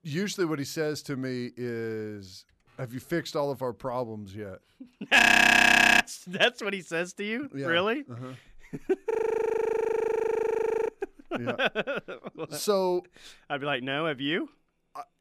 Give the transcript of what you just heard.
usually, what he says to me is. Have you fixed all of our problems yet? That's, that's what he says to you? Yeah. Really? Uh-huh. yeah. well, so. I'd be like, no, have you?